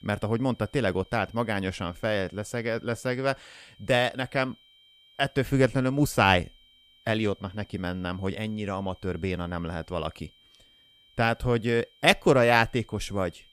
Mert ahogy mondta, tényleg ott állt magányosan fejet leszegve, de nekem ettől függetlenül muszáj eljutnak neki mennem, hogy ennyire amatőr béna nem lehet valaki. Tehát, hogy ekkora játékos vagy,